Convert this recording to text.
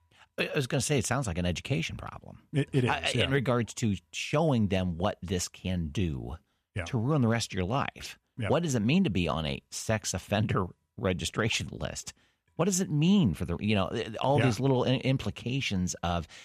I was going to say, it sounds like an education problem It, it is uh, yeah. in regards to showing them what this can do yeah. to ruin the rest of your life. Yeah. What does it mean to be on a sex offender registration list? What does it mean for the, you know, all yeah. these little implications of